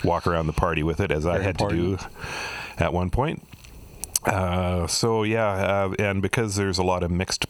walk around the party with it, as very I had important. to do at one point. Uh, so yeah, uh, and because there's a lot of mixed